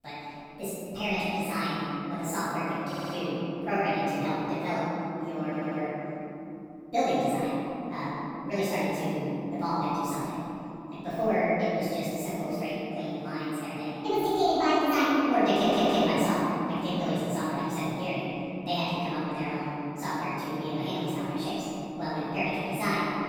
But this parametric design, what the software could do. Programming to help develop your building design uh, really started to evolve into something. Like before, it was just simple, straight, clean lines, everything. It was dictated by the designer. Or dictated by the software, like the capabilities of the software. Like you said with Gary, they had to come up with their own software to be able to handle these complex shapes. Well, with parametric design,